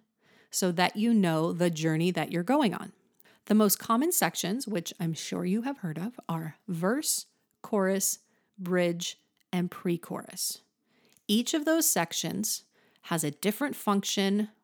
so that you know the journey that you're going on. The most common sections, which I'm sure you have heard of, are verse, chorus, bridge, and pre chorus. Each of those sections has a different function